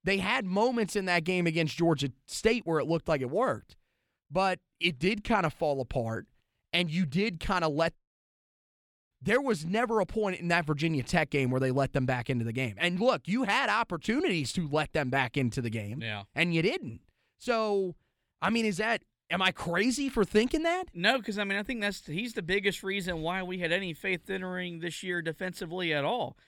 they had moments in that game against georgia state where it looked like it worked but it did kind of fall apart and you did kind of let there was never a point in that Virginia Tech game where they let them back into the game, and look, you had opportunities to let them back into the game, yeah, and you didn't. So I mean is that am I crazy for thinking that? No, because I mean I think that's he's the biggest reason why we had any faith entering this year defensively at all.